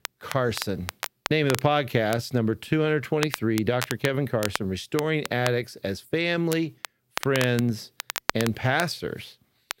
Carson name of the podcast number 223 Dr. Kevin Carson restoring addicts as family friends and pastors